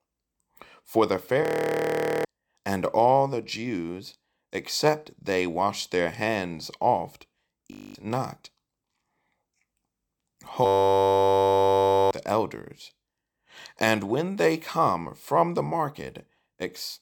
For the Pharisees and all the jews except they wash their hands oft not holding the elders and when they come from the market ex-